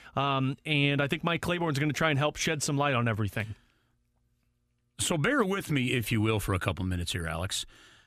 Um, and I think Mike Claiborne's going to try and help shed some light on everything. So bear with me, if you will, for a couple minutes here, Alex.